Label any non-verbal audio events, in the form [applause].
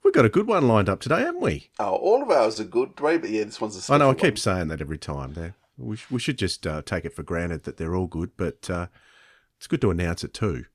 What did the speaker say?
We've got a good one lined up today, haven't we? Oh, all of ours are good, Dwayne. But yeah, this one's a special oh, no, I one. I know. I keep saying that every time. We, we should just uh, take it for granted that they're all good. But uh, it's good to announce it too. Yes, [laughs]